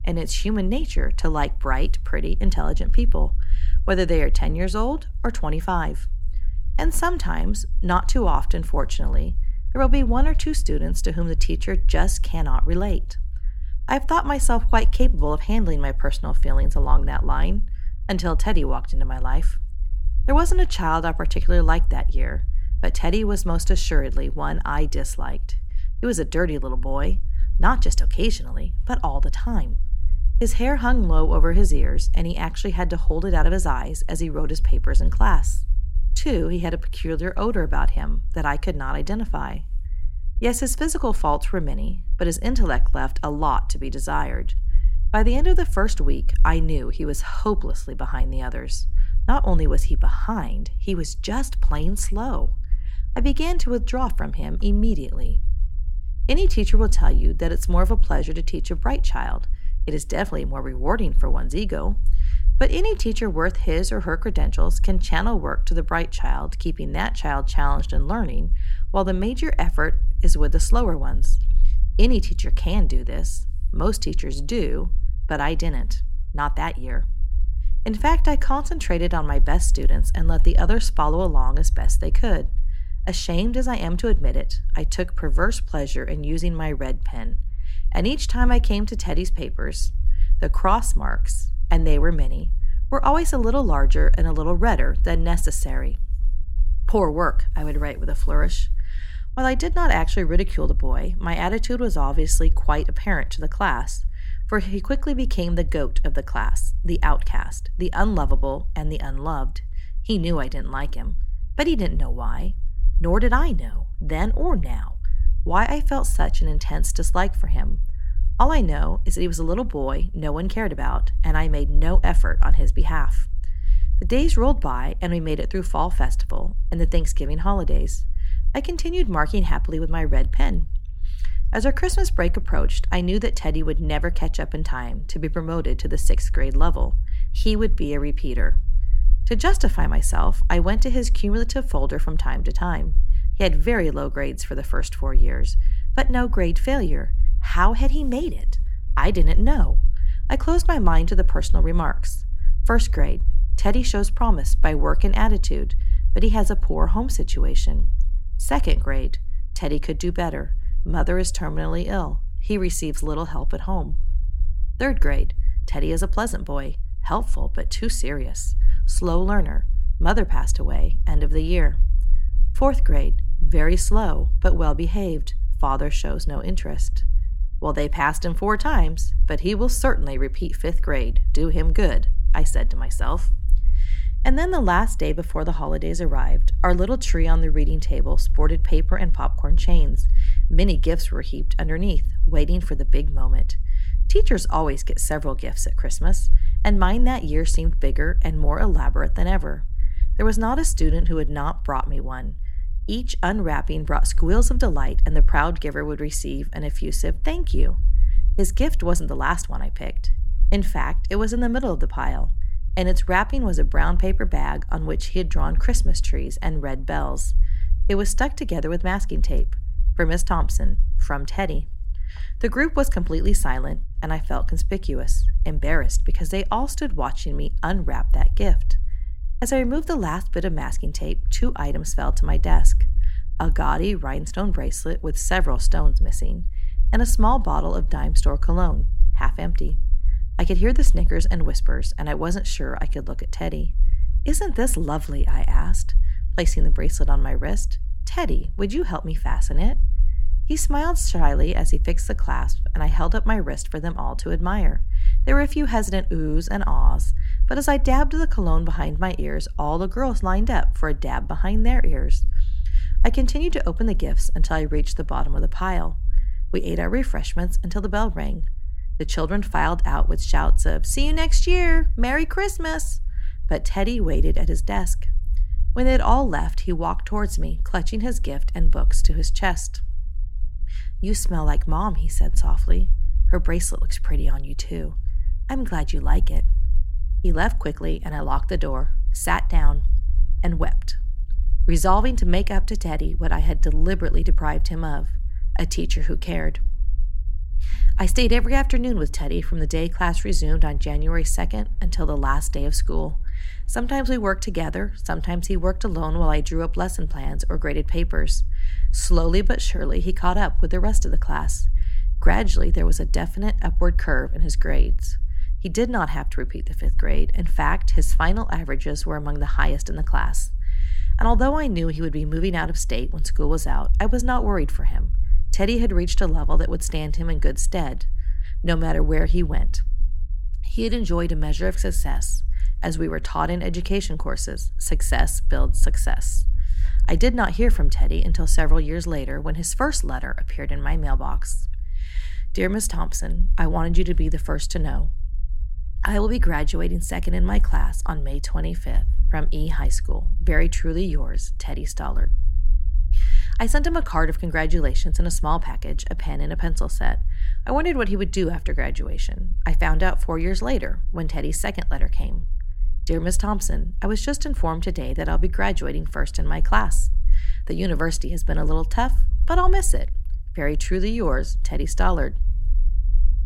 and it's human nature to like bright, pretty, intelligent people, whether they are ten years old or twenty five. And sometimes, not too often, fortunately, there will be one or two students to whom the teacher just cannot relate. I have thought myself quite capable of handling my personal feelings along that line until Teddy walked into my life. There wasn't a child I particularly liked that year, but Teddy was most assuredly one I disliked. He was a dirty little boy. Not just occasionally, but all the time. His hair hung low over his ears, and he actually had to hold it out of his eyes as he wrote his papers in class. Two, he had a peculiar odor about him that I could not identify. Yes, his physical faults were many, but his intellect left a lot to be desired. By the end of the first week, I knew he was hopelessly behind the others. Not only was he behind, he was just plain slow. I began to withdraw from him immediately. Any teacher will tell you that it's more of a pleasure to teach a bright child. It is definitely more rewarding for one's ego. But any teacher worth his or her credentials can channel work to the bright child, keeping that child challenged and learning, while the major effort is with the slower ones. Any teacher can do this. Most teachers do, but I didn't. Not that year. In fact, I concentrated on my best students and let the others follow along as best they could. Ashamed as I am to admit it, I took perverse pleasure in using my red pen. And each time I came to Teddy's papers, the cross marks, and they were many, were always a little larger and a little redder than necessary. Poor work, I would write with a flourish. While I did not actually ridicule the boy, my attitude was obviously quite apparent to the class, for he quickly became the goat of the class, the outcast, the unlovable, and the unloved. He knew I didn't like him, but he didn't know why nor did i know then or now why i felt such an intense dislike for him all i know is that he was a little boy no one cared about and i made no effort on his behalf the days rolled by and we made it through fall festival and the thanksgiving holidays i continued marking happily with my red pen as our christmas break approached i knew that teddy would never catch up in time to be promoted to the 6th grade level he would be a repeater to justify myself, I went to his cumulative folder from time to time. He had very low grades for the first four years, but no grade failure. How had he made it? I didn't know. I closed my mind to the personal remarks. First grade Teddy shows promise by work and attitude, but he has a poor home situation. Second grade Teddy could do better. Mother is terminally ill. He receives little help at home. Third grade Teddy is a pleasant boy, helpful, but too serious. Slow learner. Mother passed away. End of the year. Fourth grade. Very slow, but well behaved. Father shows no interest. Well, they passed him four times, but he will certainly repeat fifth grade. Do him good, I said to myself. And then, the last day before the holidays arrived, our little tree on the reading table sported paper and popcorn chains. Many gifts were heaped underneath, waiting for the big moment. Teachers always get several gifts at Christmas, and mine that year seemed bigger and more elaborate than ever. There was not a student who had not brought me one. Each unwrapping brought squeals of delight and the proud giver would receive an effusive "Thank you." His gift wasn't the last one I picked; in fact, it was in the middle of the pile, and its wrapping was a brown paper bag on which he had drawn Christmas trees and red bells. It was stuck together with masking tape: "For Miss Thompson," from Teddy. The group was completely silent. And I felt conspicuous, embarrassed, because they all stood watching me unwrap that gift. As I removed the last bit of masking tape, two items fell to my desk a gaudy rhinestone bracelet with several stones missing, and a small bottle of dime store cologne, half empty. I could hear the snickers and whispers, and I wasn't sure I could look at Teddy. Isn't this lovely? I asked, placing the bracelet on my wrist. Teddy, would you help me fasten it? He smiled shyly as he fixed the clasp, and I held up my wrist for them all to admire. There were a few hesitant oohs and ahs, but as I dabbed the cologne behind my ears, all the girls lined up for a dab behind their ears. I continued to open the gifts until I reached the bottom of the pile. We ate our refreshments until the bell rang. The children filed out with shouts of, See you next year! Merry Christmas! But Teddy waited at his desk. When they had all left, he walked towards me, clutching his gift and books to his chest. You smell like mom, he said softly. Her bracelet looks pretty on you, too. I'm glad you like it. He left quickly, and I locked the door, sat down, and wept, resolving to make up to Teddy what I had deliberately deprived him of a teacher who cared. I stayed every afternoon with Teddy from the day class resumed on January second until the last day of school. Sometimes we worked together, sometimes he worked alone while I drew up lesson plans or graded papers. Slowly but surely, he caught up with the rest of the class. Gradually, there was a definite upward curve in his grades. He did not have to repeat the fifth grade. In fact, his final averages were among the highest in the class. And although I knew he would be moving out of state when school was out, I was not worried for him. Teddy had reached a level that would stand him in good stead, no matter where he went. He had enjoyed a measure of success, as we were taught in education courses success builds success. I did not hear from Teddy until several years later when his first letter appeared in my mailbox. Dear Miss Thompson, I wanted you to be the first to know. I will be graduating second in my class on May 25th from E High School. Very truly yours, Teddy Stollard. I sent him a card of congratulations and a small package—a pen and a pencil set. I wondered what he would do after graduation. I found out four years later when Teddy's second letter came. "Dear Miss Thompson, I was just informed today that I'll be graduating first in my class. The university has been a little tough, but I'll miss it. Very truly yours, Teddy Stollard."